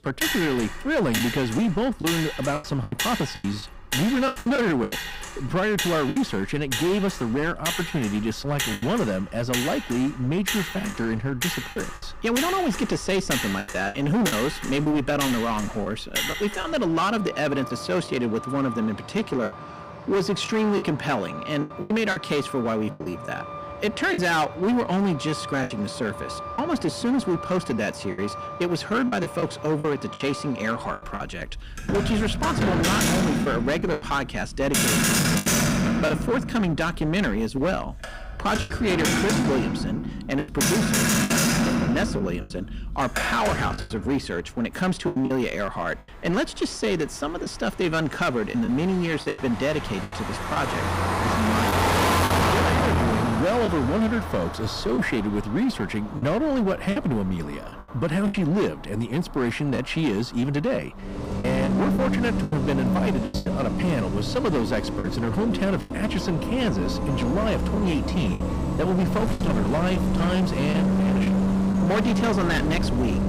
particularly thrilling because we both learned about some hypotheses. We were not familiar with prior to our research, and it gave us the rare opportunity to select one of them as a likely major factor in her disappearance. Yeah, we don't always get to say something like that, and who knows, maybe we bet on the wrong horse, but we found that a lot of the evidence associated with one of them in particular was extremely compelling, and we made our case for why we believe that. It turns out we were only just scratching the surface. Almost as soon as we posted that series, it was heard by the folks over at the Chasing Earhart Project, which is responsible not only for a regular podcast dedicated to Amelia, but a forthcoming documentary as well. Project creator Chris Williamson and his producer and better half, Vanessa Williamson, are powerhouses of research when it comes to Amelia Earhart. And let's just say that some of the stuff they've uncovered in the many years they've been dedicated to this project is mind blowing. They're interviewing well over 100 folks associated with researching not only what happened to Amelia, but how she lived and the inspiration that she is even today. And we're fortunate to have been invited to sit on a panel with some of those experts in her hometown of Atchison, Kansas, in July of 2018, that will be focused on her life, times, and vanishing. More details on that next week,